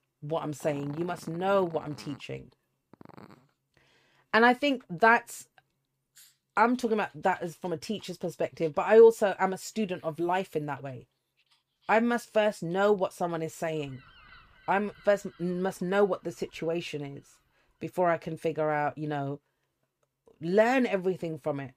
what i'm saying you must know what i'm teaching and I think that's, I'm talking about that as from a teacher's perspective, but I also am a student of life in that way. I must first know what someone is saying. I first must know what the situation is before I can figure out, you know, learn everything from it.